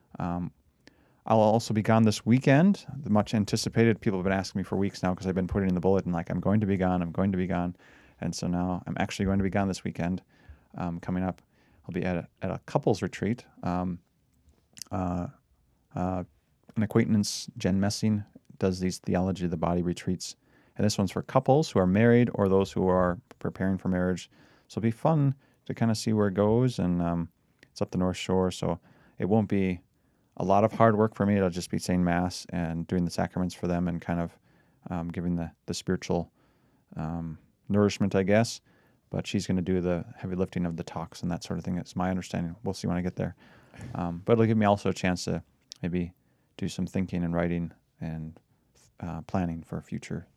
Um, I'll also be gone this weekend. The much anticipated people have been asking me for weeks now because I've been putting in the bullet and like I'm going to be gone. I'm going to be gone, and so now I'm actually going to be gone this weekend. Um, coming up, I'll be at a, at a couples retreat. Um, uh, uh, an acquaintance, Jen Messing, does these theology of the body retreats, and this one's for couples who are married or those who are preparing for marriage. So it'll be fun. To kind of see where it goes, and um, it's up the North Shore, so it won't be a lot of hard work for me. i will just be saying Mass and doing the sacraments for them, and kind of um, giving the the spiritual um, nourishment, I guess. But she's going to do the heavy lifting of the talks and that sort of thing. It's my understanding. We'll see when I get there. Um, but it'll give me also a chance to maybe do some thinking and writing and uh, planning for future